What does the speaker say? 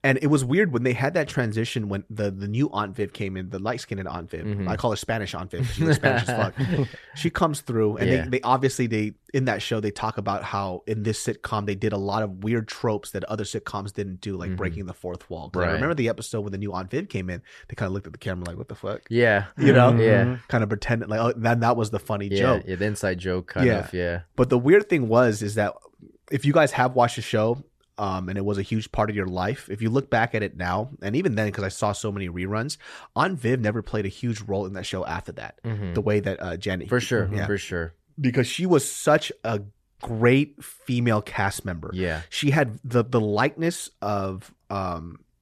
And it was weird when they had that transition when the the new aunt Viv came in, the light skinned aunt Viv. Mm-hmm. I call her Spanish aunt Viv. She, was Spanish as fuck. she comes through and yeah. they, they obviously, they in that show they talk about how in this sitcom they did a lot of weird tropes that other sitcoms didn't do like mm-hmm. breaking the fourth wall right. I remember the episode when the new on viv came in they kind of looked at the camera like what the fuck yeah you know mm-hmm. yeah kind of pretending like oh then that was the funny yeah. joke Yeah. the inside joke kind yeah. of yeah but the weird thing was is that if you guys have watched the show um, and it was a huge part of your life if you look back at it now and even then because i saw so many reruns on viv never played a huge role in that show after that mm-hmm. the way that uh, jenny for, sure. yeah? for sure for sure because she was such a great female cast member. Yeah. She had the, the likeness of um,